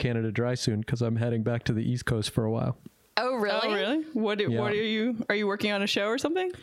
Canada Dry soon cuz I'm heading back to the East Coast for a while. Oh really? Oh really? What do, yeah. what are you Are you working on a show or something?